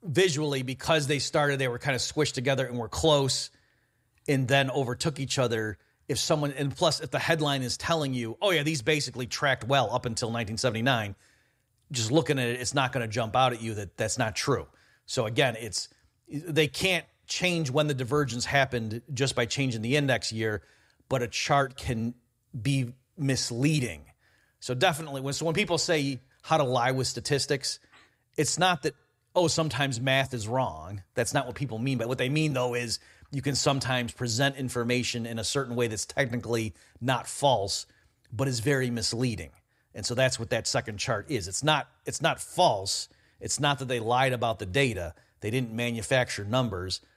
visually, because they started, they were kind of squished together and were close. And then overtook each other. If someone, and plus, if the headline is telling you, "Oh yeah, these basically tracked well up until 1979," just looking at it, it's not going to jump out at you that that's not true. So again, it's they can't change when the divergence happened just by changing the index year, but a chart can be misleading. So definitely, when so when people say how to lie with statistics, it's not that oh sometimes math is wrong that's not what people mean but what they mean though is you can sometimes present information in a certain way that's technically not false but is very misleading and so that's what that second chart is it's not it's not false it's not that they lied about the data they didn't manufacture numbers